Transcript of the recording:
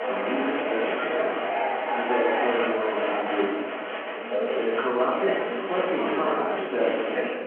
a music educator Jose Antonio Abreu in a Caracas parking garage that